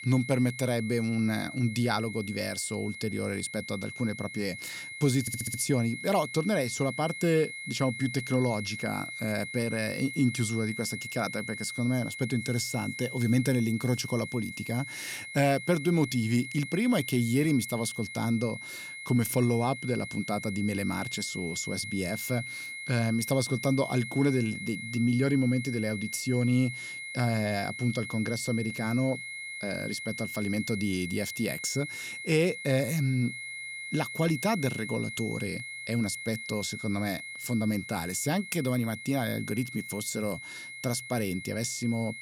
non permetterebbe un, un dialogo diverso, ulteriore rispetto ad alcune proprie posizioni. Però tornerei sulla parte. Diciamo più tecnologica eh, per, in chiusura di questa chicchata perché secondo me è un aspetto interessante, ovviamente nell'incrocio con la politica. Eh, per due motivi: il primo è che ieri mi stavo ascoltando come follow-up della puntata di Mele Marce su, su SBF. Eh, mi stavo ascoltando alcuni dei, dei migliori momenti delle audizioni eh, appunto al congresso americano eh, rispetto al fallimento di, di FTX e eh, la qualità del regolatore. È un aspetto secondo me fondamentale. Se anche domani mattina gli algoritmi fossero trasparenti, avessimo